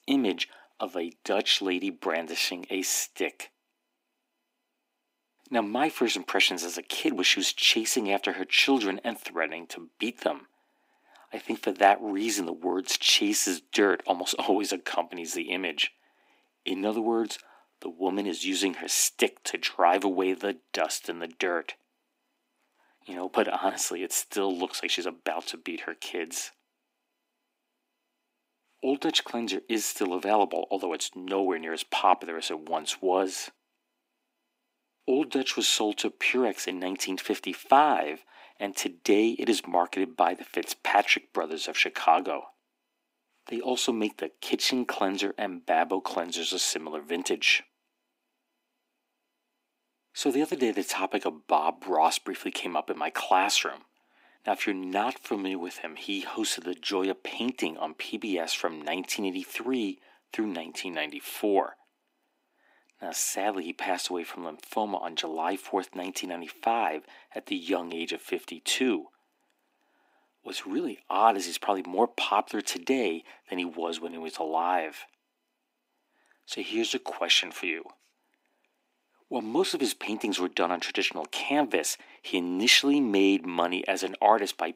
image of a dutch lady brandishing a stick now my first impressions as a kid was she was chasing after her children and threatening to beat them i think for that reason the words chases dirt almost always accompanies the image in other words the woman is using her stick to drive away the dust and the dirt you know but honestly it still looks like she's about to beat her kids. old dutch cleanser is still available although it's nowhere near as popular as it once was. Old Dutch was sold to Purex in 1955, and today it is marketed by the Fitzpatrick Brothers of Chicago. They also make the Kitchen Cleanser and Babo Cleansers of similar vintage. So the other day, the topic of Bob Ross briefly came up in my classroom. Now, if you're not familiar with him, he hosted the Joy of Painting on PBS from 1983 through 1994. Now, sadly, he passed away from lymphoma on July 4, 1995 at the young age of 52. What's really odd is he's probably more popular today than he was when he was alive. So here's a question for you. While most of his paintings were done on traditional canvas, he initially made money as an artist by